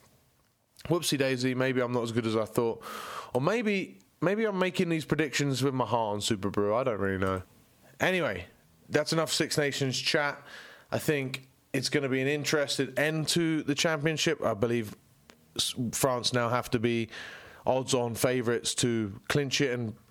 Whoopsie daisy, maybe I'm not as good as I thought. Or maybe maybe I'm making these predictions with my heart on Super Brew. I don't really know. Anyway, that's enough Six Nations chat. I think it's going to be an interesting end to the championship. I believe France now have to be odds on favourites to clinch it and